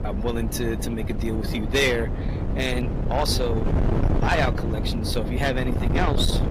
I'm willing to to make a deal with you there. And also I buy out collections. So if you have anything else,